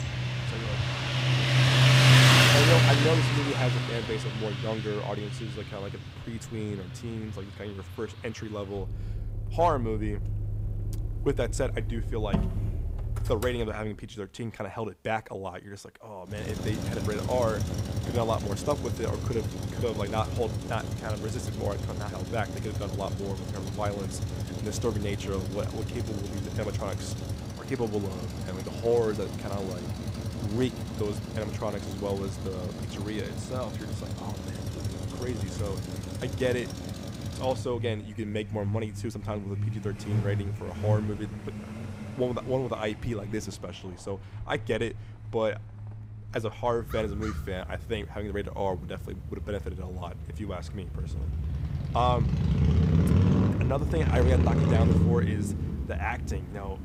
So, you're like, oh man, come on now. And, you know, I know this movie has a fan base of more younger audiences, like kind of like a pre-tween or teens, like it's kind of your first entry-level horror movie. With that said, I do feel like the rating of having PG-13 kind of held it back a lot. You're just like, oh, man, if they had it rated right R, they could have done a lot more stuff with it or could have, could have, like, not hold, not kind of resisted more, kind of not held back. They could have done a lot more with terms of violence and the disturbing nature of what, what capable these animatronics are capable of and, like, the horrors that kind of like, reek those animatronics as well as the pizzeria itself you're just like oh man this would have been crazy so i get it it's also again you can make more money too sometimes with a pg-13 rating for a horror movie but one with the, one with the ip like this especially so i get it but as a horror fan as a movie fan i think having the rated r would definitely would have benefited a lot if you ask me personally um another thing i really gotta knock it down for is the acting you know